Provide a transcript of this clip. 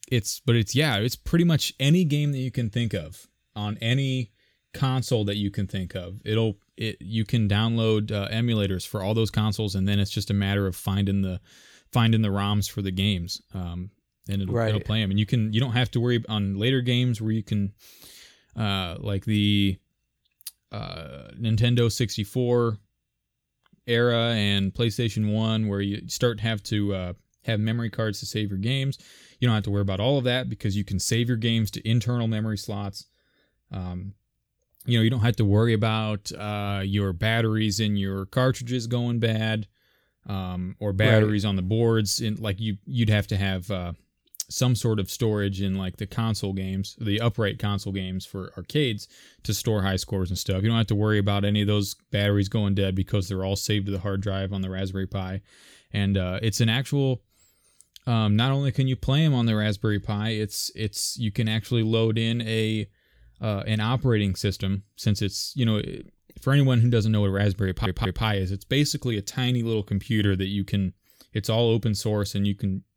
it's but it's yeah, it's pretty much any game that you can think of. On any console that you can think of, it'll it you can download uh, emulators for all those consoles, and then it's just a matter of finding the finding the ROMs for the games, um, and it'll, right. it'll play them. And you can you don't have to worry on later games where you can uh, like the uh, Nintendo sixty four era and PlayStation one, where you start have to uh, have memory cards to save your games. You don't have to worry about all of that because you can save your games to internal memory slots. Um, you know, you don't have to worry about uh, your batteries and your cartridges going bad, um, or batteries right. on the boards. In like you, you'd have to have uh, some sort of storage in like the console games, the upright console games for arcades to store high scores and stuff. You don't have to worry about any of those batteries going dead because they're all saved to the hard drive on the Raspberry Pi. And uh, it's an actual. Um, not only can you play them on the Raspberry Pi, it's it's you can actually load in a uh, an operating system since it's you know for anyone who doesn't know what raspberry pi is it's basically a tiny little computer that you can it's all open source and you can